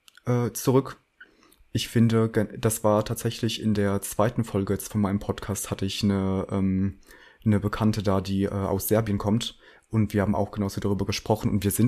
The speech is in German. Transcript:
äh, zurück. Ich finde, das war tatsächlich in der zweiten Folge jetzt von meinem Podcast, hatte ich eine, ähm, eine Bekannte da, die äh, aus Serbien kommt. Und wir haben auch genauso darüber gesprochen und wir